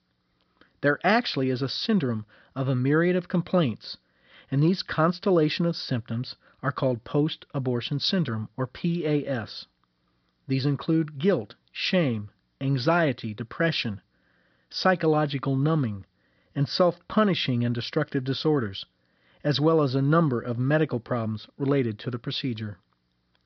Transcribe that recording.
there actually is a syndrome of a myriad of complaints and these constellation of symptoms are called post abortion syndrome or pas these include guilt shame anxiety depression Psychological numbing, and self punishing and destructive disorders, as well as a number of medical problems related to the procedure.